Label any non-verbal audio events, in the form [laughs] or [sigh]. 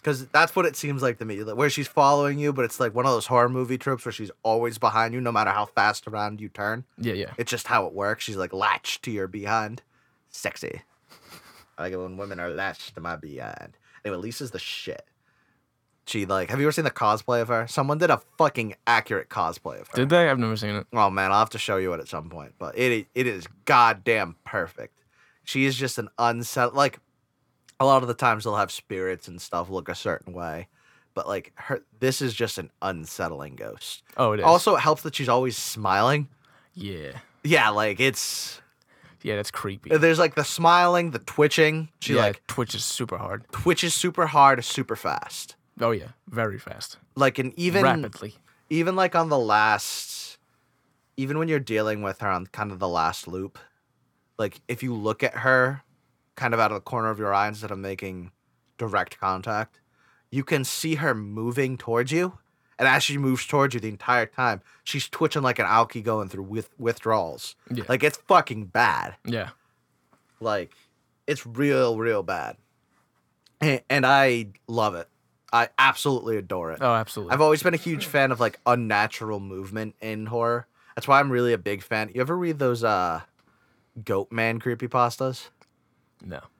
that's what it seems like to me. Where she's following you, but it's like one of those horror movie tropes where she's always behind you, no matter how fast around you turn. Yeah, yeah. It's just how it works. She's like latched to your behind. Sexy. [laughs] I like it when women are latched to my behind. Anyway, it releases the shit. She like, have you ever seen the cosplay of her? Someone did a fucking accurate cosplay of her. Did they? I've never seen it. Oh man, I'll have to show you it at some point. But it it is goddamn perfect. She is just an unsettle. Like, a lot of the times they'll have spirits and stuff look a certain way. But like her this is just an unsettling ghost. Oh, it is. Also, it helps that she's always smiling. Yeah. Yeah, like it's Yeah, that's creepy. There's like the smiling, the twitching. She like twitches super hard. Twitches super hard super fast. Oh, yeah. Very fast. Like, and even rapidly. Even like on the last, even when you're dealing with her on kind of the last loop, like if you look at her kind of out of the corner of your eye instead of making direct contact, you can see her moving towards you. And as she moves towards you the entire time, she's twitching like an alky going through with withdrawals. Yeah. Like, it's fucking bad. Yeah. Like, it's real, real bad. And, and I love it. I absolutely adore it. Oh, absolutely. I've always been a huge fan of like unnatural movement in horror. That's why I'm really a big fan. You ever read those uh goat man creepypastas? No.